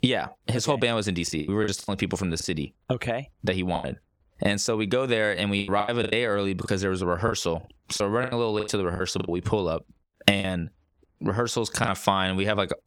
yeah, his okay. whole band was in d c We were just the only people from the city, okay that he wanted, and so we go there and we arrive a day early because there was a rehearsal. so we're running a little late to the rehearsal, but we pull up, and rehearsal's kind of fine. we have